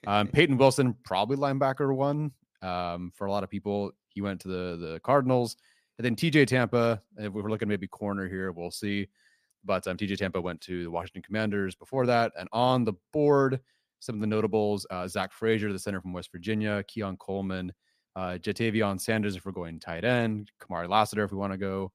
Um, Peyton Wilson, probably linebacker one um, for a lot of people. He went to the the Cardinals. And then TJ Tampa, if we are looking maybe corner here, we'll see. But um, TJ Tampa went to the Washington Commanders before that. And on the board, some of the notables uh, Zach Frazier, the center from West Virginia, Keon Coleman, uh, Jatavion Sanders, if we're going tight end, Kamari Lassiter, if we want to go